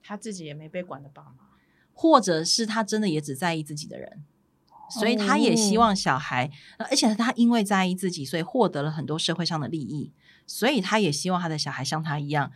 他自己也没被管的爸妈，或者是他真的也只在意自己的人。所以他也希望小孩，oh. 而且他因为在意自己，所以获得了很多社会上的利益。所以他也希望他的小孩像他一样